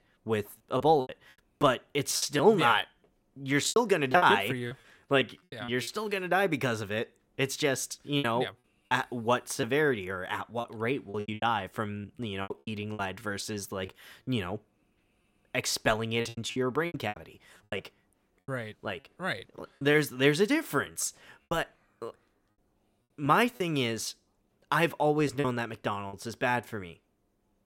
with a bullet, but it's still yeah. not you're still going to die. For you. Like yeah. you're still going to die because of it. It's just, you know, yeah. at what severity or at what rate will you die from, you know, eating lead versus like, you know, expelling it into your brain cavity. Like right like right there's there's a difference but my thing is I've always known that McDonald's is bad for me